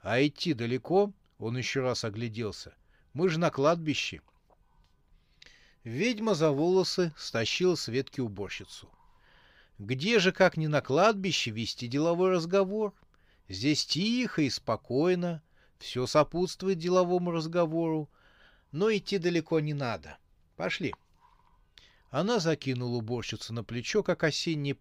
«А идти далеко?» — он еще раз огляделся. Мы же на кладбище. Ведьма за волосы стащила с ветки уборщицу. Где же, как не на кладбище, вести деловой разговор? Здесь тихо и спокойно, все сопутствует деловому разговору, но идти далеко не надо. Пошли. Она закинула уборщицу на плечо, как осеннее